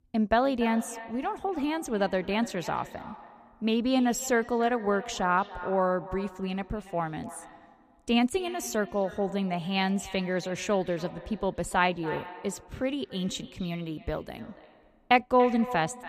In belly dance, we don't hold hands with other dancers often, maybe in a circle at a workshop or briefly in a performance. Dancing in a circle holding the hands, fingers or shoulders of the people beside you is pretty ancient community building. At Golden Fest